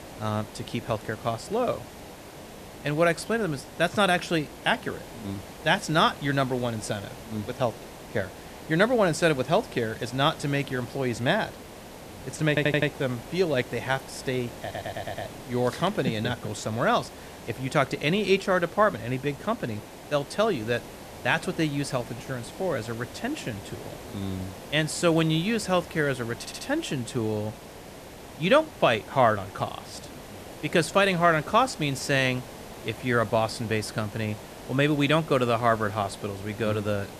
to keep health care costs low and what I explain to them is that's not actually accurate mm-hmm. that's not your number one incentive mm-hmm. with health Care. Your number one incentive with healthcare is not to make your employees mad. Mm. It's to make them feel like they have to stay at your company and not go somewhere else. If you talk to any HR department, any big company, they'll tell you that that's what they use health insurance for as a retention tool. Mm. And so when you use healthcare as a retention tool, you don't fight hard on cost Mm -hmm. because fighting hard on cost means saying, if you're a Boston based company, well, maybe we don't go to the Harvard hospitals. We go mm-hmm. to the,